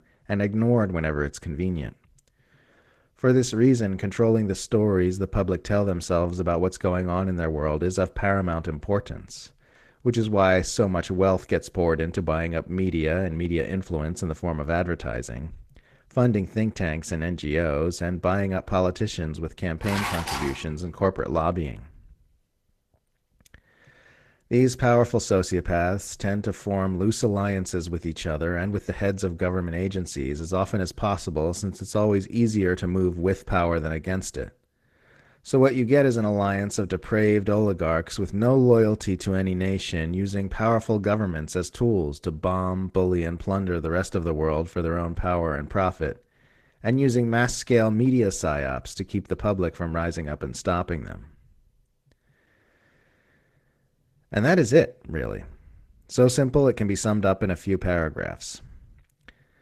and ignored whenever it's convenient. For this reason, controlling the stories the public tell themselves about what's going on in their world is of paramount importance. Which is why so much wealth gets poured into buying up media and media influence in the form of advertising, funding think tanks and NGOs, and buying up politicians with campaign contributions and corporate lobbying. These powerful sociopaths tend to form loose alliances with each other and with the heads of government agencies as often as possible, since it's always easier to move with power than against it. So, what you get is an alliance of depraved oligarchs with no loyalty to any nation using powerful governments as tools to bomb, bully, and plunder the rest of the world for their own power and profit, and using mass scale media psyops to keep the public from rising up and stopping them. And that is it, really. So simple it can be summed up in a few paragraphs.